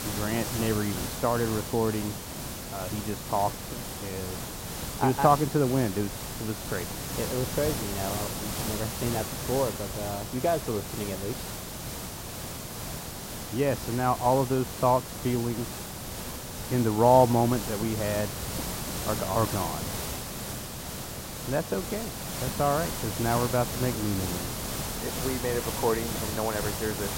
Grant never even started recording; uh, he just talked, and he I, was talking I, to the wind. It was it was crazy. It, it was crazy, you know. I've never seen that before, but uh, you guys were listening at least. Yes, and now all of those thoughts, feelings, in the raw moment that we had, are gone. are gone. And that's okay. That's all right, because now we're about to make new memories. If we made a recording and no one ever hears it,